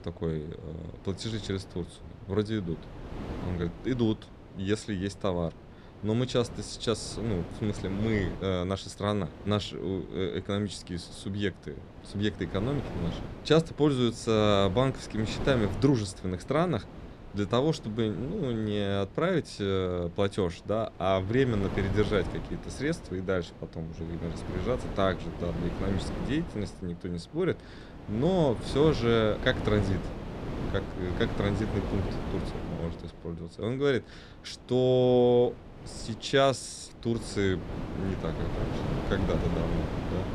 такой, платежи через Турцию, вроде идут. Он говорит, идут, если есть товар. Но мы часто сейчас, ну, в смысле, мы, наша страна, наши экономические субъекты, субъекты экономики наши, часто пользуются банковскими счетами в дружественных странах для того, чтобы, ну, не отправить платеж, да, а временно передержать какие-то средства и дальше потом уже ими распоряжаться. Также, да, для экономической деятельности никто не спорит. Но все же как транзит, как, как транзитный пункт Турции может использоваться. Он говорит, что сейчас Турции не так, как раньше, когда-то давно, да.